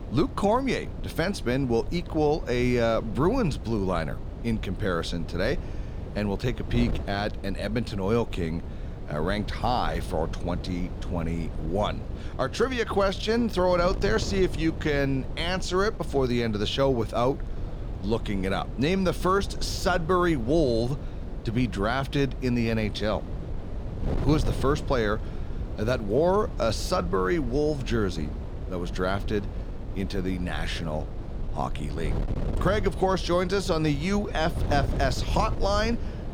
Luke Cormier, defenseman, will equal a uh, Bruins blue liner in comparison today, and we'll take a peek at an Edmonton Oil King uh, ranked high for 2021. Our trivia question: Throw it out there, see if you can answer it before the end of the show without looking it up. Name the first Sudbury Wolf to be drafted in the NHL. Who is the first player that wore a Sudbury Wolf jersey that was drafted? Into the National Hockey League. Craig, of course, joins us on the UFFS hotline.